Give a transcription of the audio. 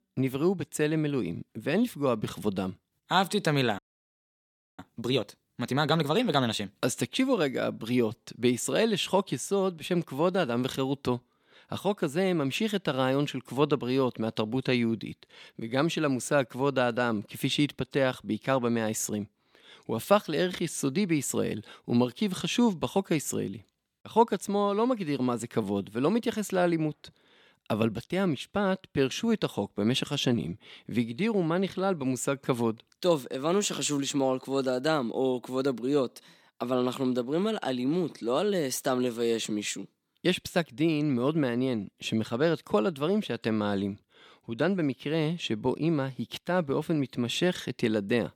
נבראו בצלם אלוהים ואין לפגוע בכבודם. אהבתי את המילה בריות, מתאימה גם לגברים וגם לנשים. אז תקשיבו רגע, בריות, בישראל יש חוק יסוד בשם כבוד האדם וחירותו. החוק הזה ממשיך את הרעיון של כבוד הבריות מהתרבות היהודית, וגם של המושג כבוד האדם, כפי שהתפתח בעיקר במאה ה-20. הוא הפך לערך יסודי בישראל, ומרכיב חשוב בחוק הישראלי. החוק עצמו לא מגדיר מה זה כבוד, ולא מתייחס לאלימות. אבל בתי המשפט פירשו את החוק במשך השנים, והגדירו מה נכלל במושג כבוד. טוב, הבנו שחשוב לשמור על כבוד האדם, או כבוד הבריות, אבל אנחנו מדברים על אלימות, לא על סתם לבייש מישהו. יש פסק דין מאוד מעניין, שמחבר את כל הדברים שאתם מעלים. הוא דן במקרה שבו אימא הכתה באופן מתמשך את ילדיה.